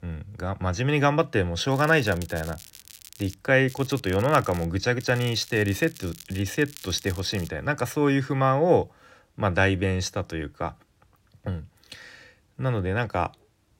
うん、が真面目に頑張っててもしょうがないじゃんみたいな。で一回こうちょっと世の中もぐちゃぐちゃにしてリセット,リセットしてほしいみたいななんかそういう不満を、まあ、代弁したというかうんなのでなんか